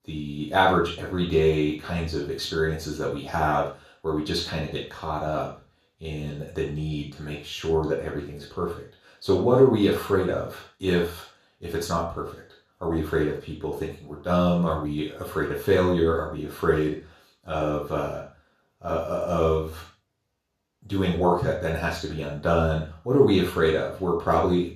the average everyday kinds of experiences that we have where we just kind of get caught up. In the need to make sure that everything's perfect. So, what are we afraid of if if it's not perfect? Are we afraid of people thinking we're dumb? Are we afraid of failure? Are we afraid of uh, uh, of doing work that then has to be undone? What are we afraid of? We're probably